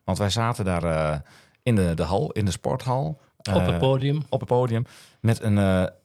Want wij zaten daar uh, in de, de hal, in de sporthal. Op uh, het podium? Op het podium, met een,